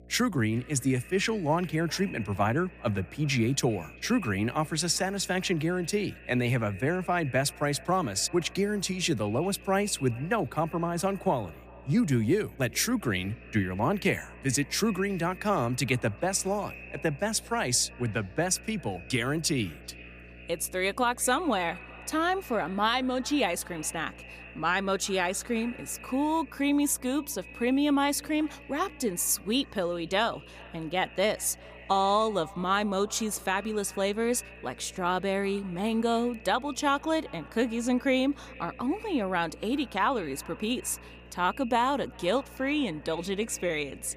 True Green is the official lawn care treatment provider of the PGA Tour. True green offers a satisfaction guarantee, and they have a verified best price promise, which guarantees you the lowest price with no compromise on quality. You do you. Let True Green do your lawn care. Visit TrueGreen.com to get the best lawn at the best price with the best people guaranteed. It's 3 o'clock somewhere. Time for a My Mochi Ice Cream snack. My Mochi Ice Cream is cool, creamy scoops of premium ice cream wrapped in sweet pillowy dough. And get this: all of My Mochi's fabulous flavors, like strawberry, mango, double chocolate, and cookies and cream are only around 80 calories per piece. Talk about a guilt free, indulgent experience.